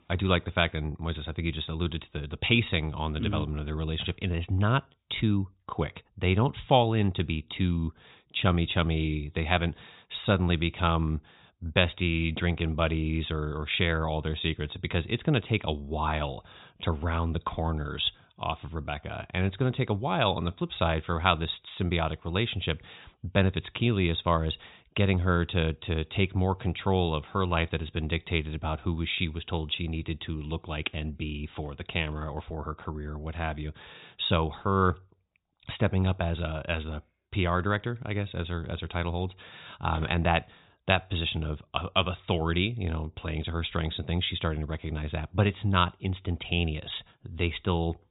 I do like the fact and Moises I think you just alluded to the the pacing on the mm-hmm. development of their relationship. and It is not too quick. They don't fall in to be too chummy chummy. They haven't suddenly become. Bestie, drinking buddies, or, or share all their secrets because it's going to take a while to round the corners off of Rebecca, and it's going to take a while. On the flip side, for how this symbiotic relationship benefits Keeley, as far as getting her to to take more control of her life that has been dictated about who she was told she needed to look like and be for the camera or for her career, or what have you. So her stepping up as a as a PR director, I guess, as her as her title holds, um, and that. That position of of authority, you know, playing to her strengths and things, she's starting to recognize that. But it's not instantaneous. They still, eh,